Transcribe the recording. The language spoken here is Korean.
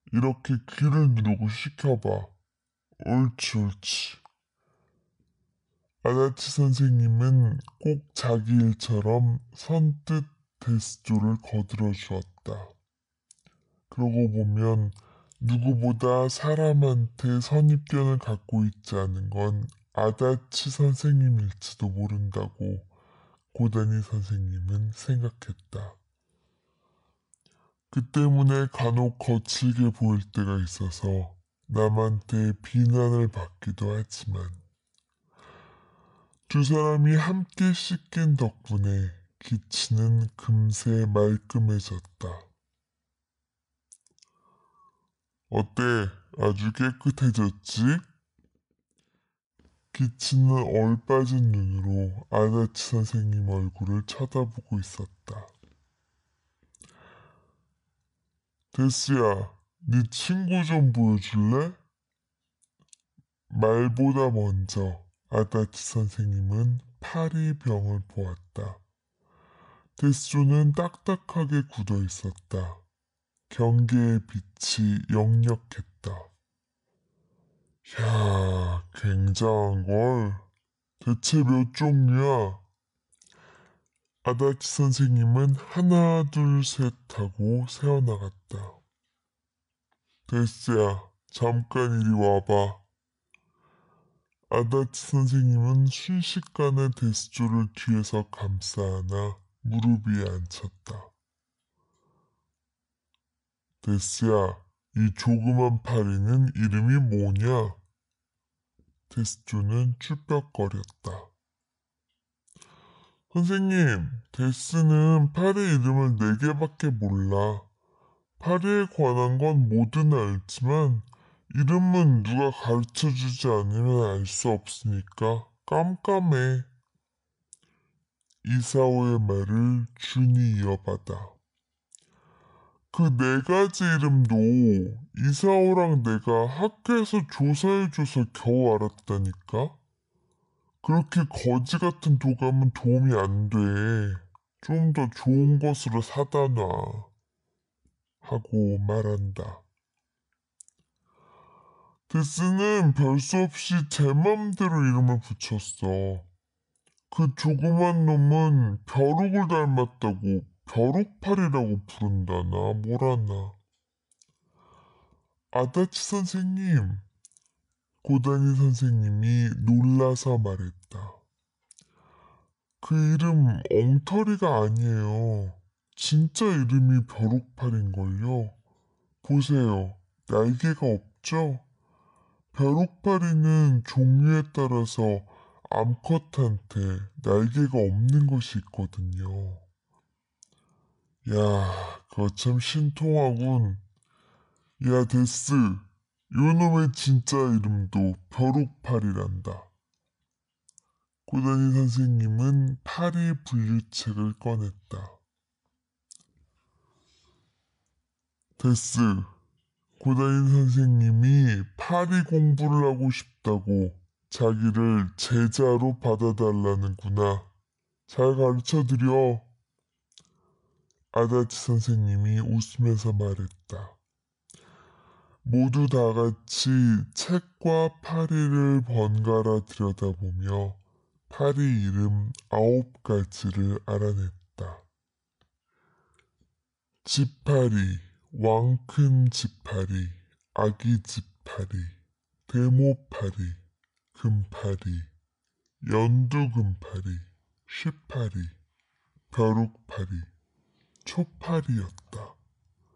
이렇게 귀를 누르고 시켜봐. 옳지 옳지. 아다치 선생님은 꼭 자기 일처럼 선뜻 데스조를 거들어 주었다. 그러고 보면 누구보다 사람한테 선입견을 갖고 있지 않은 건 아다치 선생님일지도 모른다고 고다니 선생님은 생각했다. 그 때문에 간혹 거칠게 보일 때가 있어서 남한테 비난을 받기도 하지만. 두 사람이 함께 씻긴 덕분에 기치는 금세 말끔해졌다. 어때? 아주 깨끗해졌지? 기치는 얼빠진 눈으로 아다치 선생님 얼굴을 쳐다보고 있었다. 데스야, 네 친구 좀 보여줄래? 말보다 먼저 아다치 선생님은 파리병을 보았다. 데스조는 딱딱하게 굳어있었다. 경계의 빛이 역력했다. 야 굉장한걸? 대체 몇 종류야? 아다치 선생님은 하나, 둘, 셋 하고 세워 나갔다. 데스야, 잠깐 이리 와 봐. 아다치 선생님은 순식간에 데스조를 뒤에서 감싸 안아 무릎에 위 앉혔다. 데스야, 이 조그만 파리는 이름이 뭐냐? 데스조는 쭈뼛거렸다. 선생님, 데스는 파리 이름을 네 개밖에 몰라. 파리에 관한 건 뭐든 알지만 이름은 누가 가르쳐 주지 않으면 알수 없으니까 깜깜해. 이사오의 말을 준이 이어받아 그네 가지 이름도 이사오랑 내가 학교에서 조사해줘서 겨우 알았다니까. 그렇게 거지같은 도감은 도움이 안 돼. 좀더 좋은 것으로 사다 놔. 하고 말한다. 데스는 별수 없이 제 맘대로 이름을 붙였어. 그 조그만 놈은 벼룩을 닮았다고 벼룩팔이라고 부른다나 뭐라나. 아다치 선생님. 고단이 선생님이 놀라서 말했다. 그 이름 엉터리가 아니에요. 진짜 이름이 벼룩팔인걸요. 보세요. 날개가 없죠? 벼룩파리는 종류에 따라서 암컷한테 날개가 없는 것이 있거든요. 야, 그거 참 신통하군. 야, 데스. 요놈의 진짜 이름도 벼룩파리란다. 고다니 선생님은 파리 분류책을 꺼냈다. 데스. 고다니 선생님이 파리 공부를 하고 싶다고 자기를 제자로 받아달라는구나. 잘 가르쳐 드려. 아다치 선생님이 웃으면서 말했다. 모두 다 같이 책과 파리를 번갈아 들여다보며 파리 이름 아홉 가지를 알아냈다. 지파리, 왕큰지파리, 아기지파리, 대모파리, 금파리, 연두금파리, 쉬파리, 벼룩파리, 초파리였다.